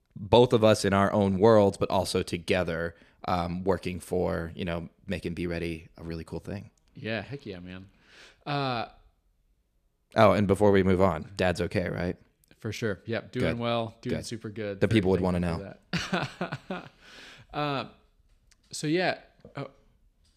both of us in our own worlds, but also together um, working for you know making be ready a really cool thing. Yeah, heck yeah, man. Uh, Oh, and before we move on, dad's okay, right? For sure. Yep. Doing good. well, doing good. super good. The Third people would want to know. That. uh, so, yeah,